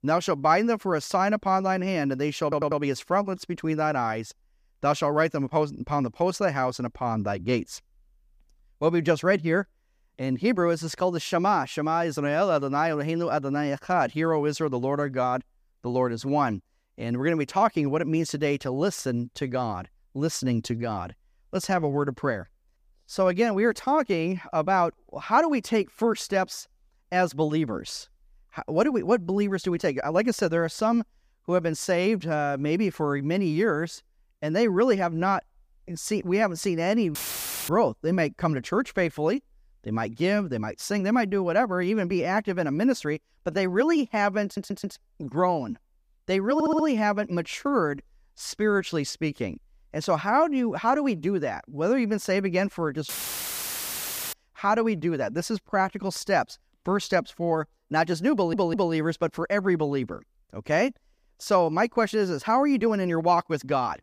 And thou shalt bind them for a sign upon thine hand, and they shall be as frontlets between thine eyes. Thou shalt write them upon the post of thy house and upon thy gates. What we've just read here in Hebrew is this called the Shema, Shema Israel, Adonai, Eloheinu, Adonai, Echad. Hear, O Israel, the Lord our God the Lord is one and we're going to be talking what it means today to listen to God listening to God let's have a word of prayer so again we are talking about how do we take first steps as believers how, what do we what believers do we take like i said there are some who have been saved uh, maybe for many years and they really have not seen we haven't seen any growth they might come to church faithfully they might give they might sing they might do whatever even be active in a ministry but they really haven't grown they really haven't matured spiritually speaking. And so how do you how do we do that? Whether you've been saved again for just how do we do that? This is practical steps, first steps for not just new believers but for every believer, okay? So my question is, is how are you doing in your walk with God?